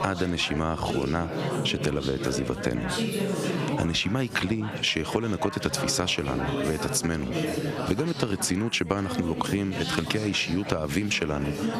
הנשימה האחרונה שתלווה את עזיבתנו. הנשימה היא כלי שיכול לנקות את התפיסה שלנו ואת עצמנו. וגם את הרצינות שבה אנחנו לוקחים את חלקי האישיות העבים שלנו,